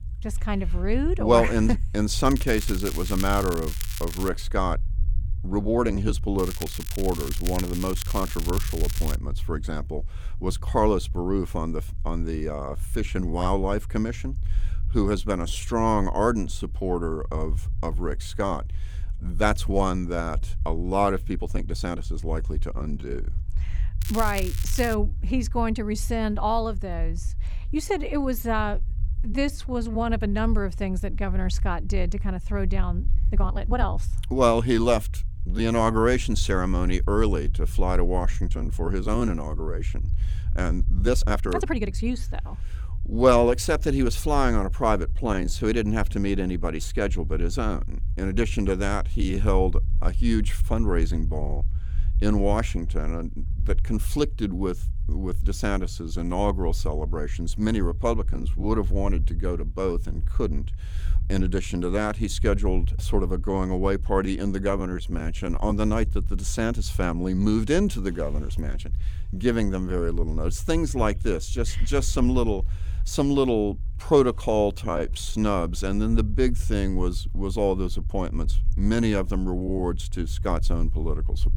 just kind of rude? Or? well, in, in some cases it was a matter of, of rick scott rewarding his political supporters. one of the most controversial appointments, for example, was carlos baruf on the, on the uh, fish and wildlife commission, who has been a strong, ardent supporter of, of rick scott. that's one that a lot of people think desantis is likely to undo. Right. So he's going to rescind all of those. You said it was, uh, this was one of a number of things that Governor Scott did to kind of throw down the gauntlet. What else? Well, he left the inauguration ceremony early to fly to Washington for his own inauguration. And this, after. That's a pretty good excuse, though. Well, except that he was flying on a private plane, so he didn't have to meet anybody's schedule but his own. In addition to that, he held a huge fundraising ball. In Washington, uh, that conflicted with, with DeSantis' inaugural celebrations. Many Republicans would have wanted to go to both and couldn't. In addition to that, he scheduled sort of a going away party in the governor's mansion on the night that the DeSantis family moved into the governor's mansion, giving them very little notice. Things like this, just, just some, little, some little protocol type snubs. And then the big thing was, was all those appointments, many of them rewards to Scott's own political